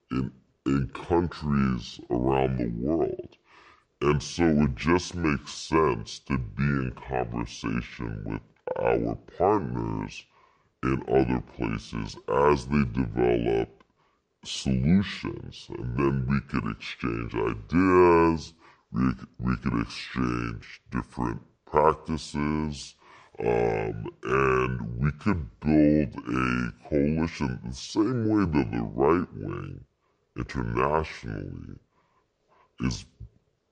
in, in countries around the world. And so it just makes sense to be in conversation with our partners in other places as they develop. Solutions and then we could exchange ideas, we, we could exchange different practices, um, and we could build a coalition the same way that the right wing internationally is